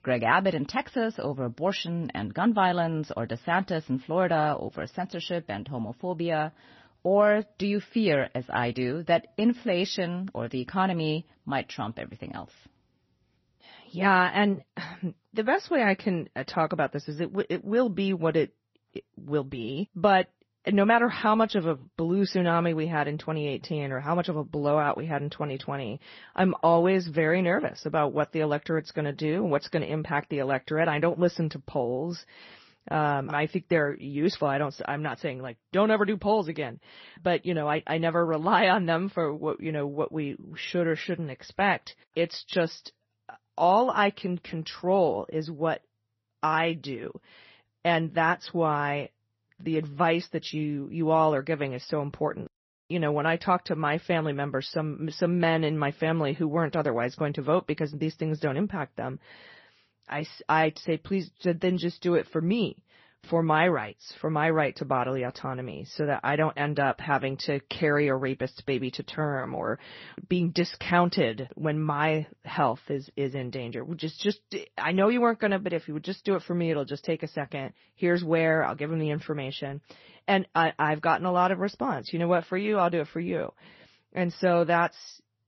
greg abbott in texas over abortion and gun violence or desantis in florida over censorship and homophobia or do you fear as i do that inflation or the economy might trump everything else yeah and the best way i can talk about this is it, w- it will be what it, it will be but no matter how much of a blue tsunami we had in 2018, or how much of a blowout we had in 2020, I'm always very nervous about what the electorate's going to do and what's going to impact the electorate. I don't listen to polls. Um, I think they're useful. I don't. I'm not saying like don't ever do polls again, but you know, I, I never rely on them for what you know what we should or shouldn't expect. It's just all I can control is what I do, and that's why the advice that you you all are giving is so important you know when i talk to my family members some some men in my family who weren't otherwise going to vote because these things don't impact them i I'd say please so then just do it for me For my rights, for my right to bodily autonomy, so that I don't end up having to carry a rapist baby to term or being discounted when my health is is in danger. Just, just I know you weren't gonna, but if you would just do it for me, it'll just take a second. Here's where I'll give them the information, and I've gotten a lot of response. You know what? For you, I'll do it for you, and so that's